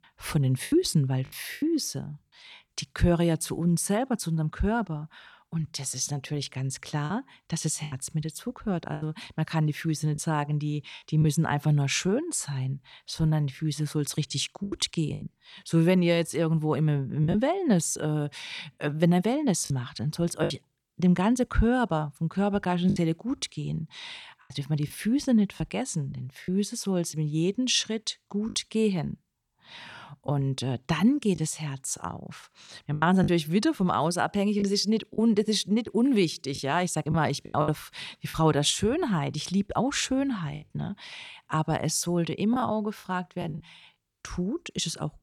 von den Füßen, weil Füße. Die gehören ja zu uns selber, zu unserem Körper. Und das ist natürlich ganz klar, dass das Herz mit dazu gehört. Also man kann die Füße nicht sagen, die die müssen einfach nur schön sein, sondern die Füße soll es richtig gut gehen. So wie wenn ihr jetzt irgendwo im Wellness, äh, wenn er Wellness macht, dann soll es euch dem ganzen Körper, vom Körper, gar und Seele gut gehen. Also dürfen man die Füße nicht vergessen. Den Füße soll es mit jedem Schritt gut gehen. Und äh, dann geht das Herz auf. Wir machen es natürlich wieder vom Außen abhängig und das ist nicht unwichtig. Ja? Ich sage immer, ich bin auch F- die Frau der Schönheit. Ich liebe auch Schönheit. Ne? Aber es sollte immer auch gefragt werden: Tut, ist es auch